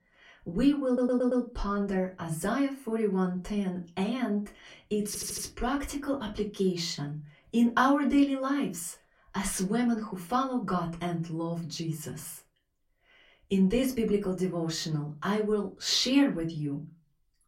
we will ponder Isaiah forty one ten and its practical application. In our daily lives, as women who follow God and love Jesus. In this biblical devotional, I will share with you